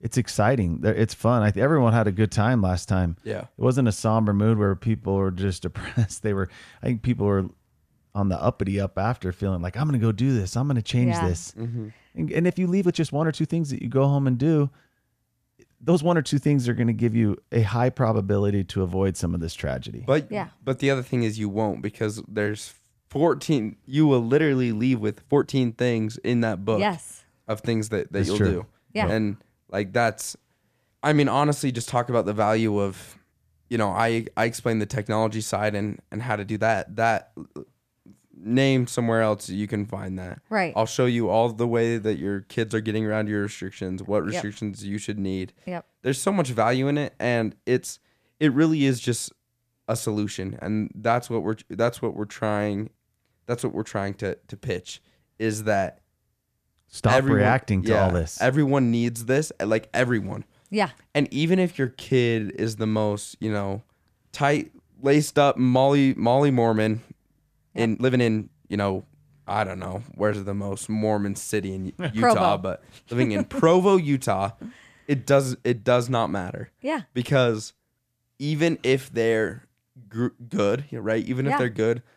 it's exciting. It's fun. I everyone had a good time last time. Yeah, it wasn't a somber mood where people were just depressed. They were. I think people were on the uppity up after feeling like I'm going to go do this. I'm going to change yeah. this. Mm-hmm. And if you leave with just one or two things that you go home and do, those one or two things are going to give you a high probability to avoid some of this tragedy. But yeah. But the other thing is you won't because there's fourteen. You will literally leave with fourteen things in that book. Yes. Of things that, that you'll true. do. Yeah. And like that's, I mean, honestly, just talk about the value of, you know, I I explain the technology side and and how to do that that. Name somewhere else you can find that. Right. I'll show you all the way that your kids are getting around your restrictions. What restrictions yep. you should need. Yep. There's so much value in it, and it's it really is just a solution, and that's what we're that's what we're trying that's what we're trying to to pitch is that. Stop everyone, reacting to yeah, all this. Everyone needs this, like everyone. Yeah. And even if your kid is the most you know tight laced up Molly Molly Mormon. In living in you know, I don't know where's the most Mormon city in Utah, but living in Provo, Utah, it does it does not matter. Yeah. Because even if they're gr- good, right? Even yeah. if they're good,